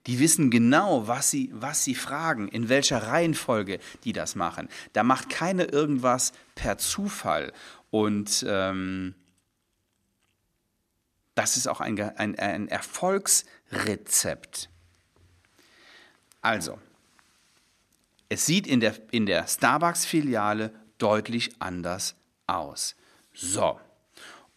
Die wissen genau, was sie was sie fragen, in welcher Reihenfolge die das machen. Da macht keine irgendwas per Zufall. Und ähm, das ist auch ein ein, ein Erfolgsrezept. Also. Es sieht in der, in der Starbucks-Filiale deutlich anders aus. So.